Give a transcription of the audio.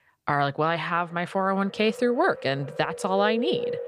are like well i have my 401k through work and that's all i need